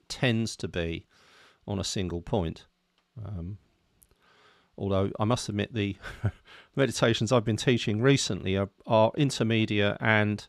tends to be on a single point um, although i must admit the meditations i've been teaching recently are, are intermediate and